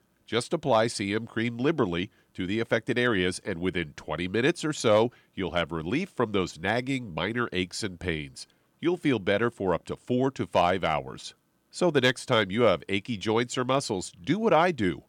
Just apply CM Cream liberally. To the affected areas, and within 20 minutes or so, you'll have relief from those nagging, minor aches and pains. You'll feel better for up to four to five hours. So, the next time you have achy joints or muscles, do what I do